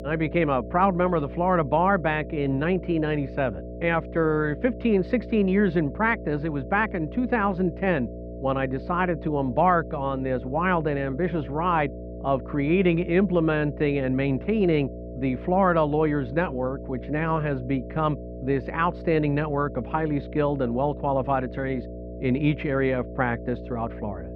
I became a proud member of the Florida Bar back in 1997. After 15, 16 years in practice, it was back in 2010 when I decided to embark on this wild and ambitious ride of creating, implementing, and maintaining the Florida Lawyers Network, which now has become this outstanding network of highly skilled and well qualified attorneys in each area of practice throughout Florida.